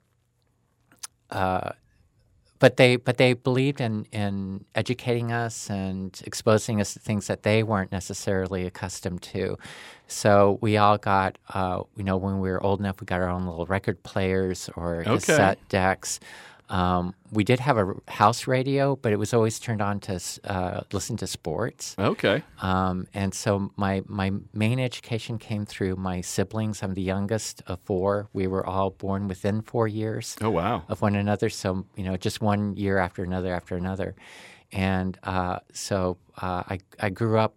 uh, uh, but they, but they believed in in educating us and exposing us to things that they weren't necessarily accustomed to, so we all got, uh, you know, when we were old enough, we got our own little record players or okay. cassette decks. Um, we did have a house radio, but it was always turned on to uh, listen to sports. Okay. Um, and so my my main education came through my siblings. I'm the youngest of four. We were all born within four years. Oh wow. Of one another. So you know, just one year after another after another, and uh, so uh, I I grew up